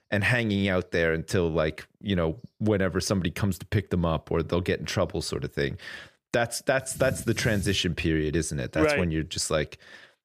and hanging out there until like you know whenever somebody comes to pick them up or they'll get in trouble, sort of thing. That's that's that's the transition period, isn't it? That's right. when you're just like